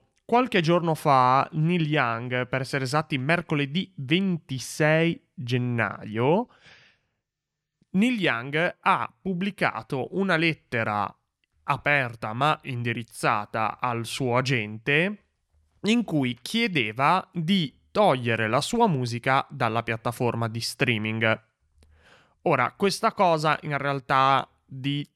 Qualche giorno fa, Neil Young, per essere esatti, mercoledì 26 gennaio, Neil Young ha pubblicato una lettera. Aperta ma indirizzata al suo agente in cui chiedeva di togliere la sua musica dalla piattaforma di streaming. Ora, questa cosa in realtà di